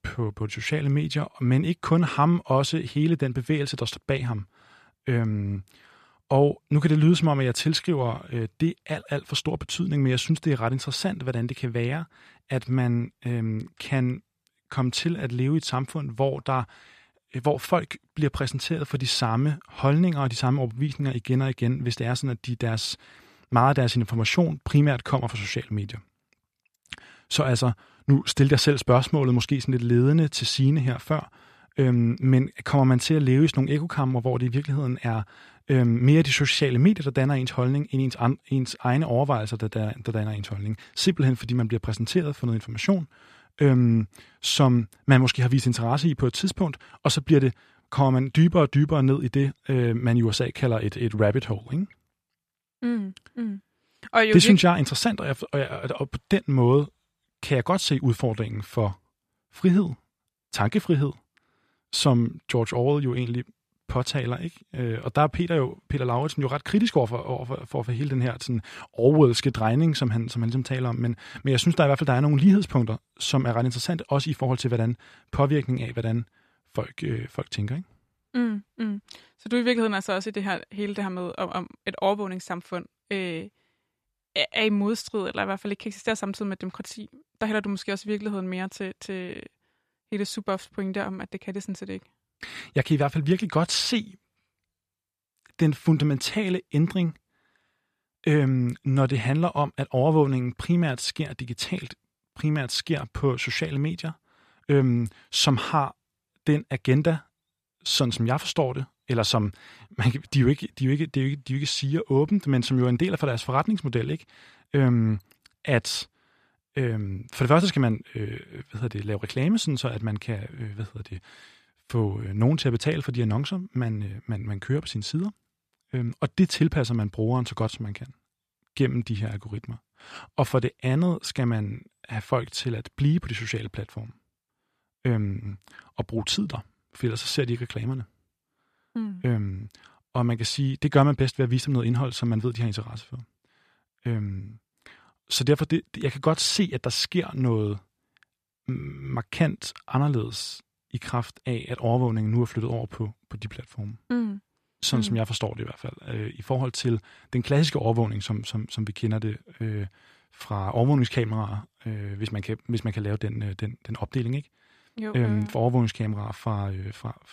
på på sociale medier, men ikke kun ham også hele den bevægelse der står bag ham. Øh, og nu kan det lyde som om at jeg tilskriver øh, det er alt alt for stor betydning, men jeg synes det er ret interessant hvordan det kan være, at man øh, kan komme til at leve i et samfund hvor der hvor folk bliver præsenteret for de samme holdninger og de samme overbevisninger igen og igen, hvis det er sådan, at de deres, meget af deres information primært kommer fra sociale medier. Så altså, nu stiller jeg selv spørgsmålet, måske sådan lidt ledende til sine her før, øhm, men kommer man til at leve i sådan nogle ekokammer, hvor det i virkeligheden er øhm, mere de sociale medier, der danner ens holdning, end ens, ens egne overvejelser, der, der, der danner ens holdning. Simpelthen fordi man bliver præsenteret for noget information, Øhm, som man måske har vist interesse i på et tidspunkt, og så bliver det, kommer man dybere og dybere ned i det, øh, man i USA kalder et, et rabbit hole. Ikke? Mm, mm. Og jo, det jeg... synes jeg er interessant, og, jeg, og på den måde kan jeg godt se udfordringen for frihed, tankefrihed, som George Orwell jo egentlig påtaler, ikke? og der er Peter, jo, Peter Lauritsen jo ret kritisk over for, over for, for, hele den her sådan, drejning, som han, som han ligesom taler om. Men, men jeg synes, der er i hvert fald der er nogle lighedspunkter, som er ret interessante, også i forhold til hvordan påvirkningen af, hvordan folk, øh, folk tænker, ikke? Mm, mm. Så du er i virkeligheden er så altså også i det her, hele det her med, om, om et overvågningssamfund øh, er i modstrid, eller i hvert fald ikke kan eksistere samtidig med demokrati. Der hælder du måske også i virkeligheden mere til, til hele Suboffs pointe om, at det kan det sådan set ikke. Jeg kan i hvert fald virkelig godt se den fundamentale ændring, øhm, når det handler om, at overvågningen primært sker digitalt, primært sker på sociale medier, øhm, som har den agenda, sådan som jeg forstår det, eller som man, de er jo ikke de jo jo ikke, ikke, ikke, ikke siger åbent, men som jo er en del af deres forretningsmodel, ikke? Øhm, at øhm, for det første skal man øh, hvad hedder det, lave reklame sådan, så at man kan. Øh, hvad hedder det få nogen til at betale for de annoncer, man, man, man kører på sine sider. Øhm, og det tilpasser man brugeren så godt, som man kan, gennem de her algoritmer. Og for det andet, skal man have folk til at blive på de sociale platforme øhm, og bruge tid der, for ellers så ser de ikke reklamerne. Mm. Øhm, og man kan sige, det gør man bedst ved at vise dem noget indhold, som man ved, de har interesse for. Øhm, så derfor, det, jeg kan godt se, at der sker noget markant anderledes, i kraft af at overvågningen nu er flyttet over på på de platforme, mm. sådan mm. som jeg forstår det i hvert fald Æ, i forhold til den klassiske overvågning, som som, som vi kender det øh, fra overvågningskameraer, øh, hvis man kan hvis man kan lave den, øh, den, den opdeling ikke øhm, mm. for overvågningskameraer fra, øh, fra,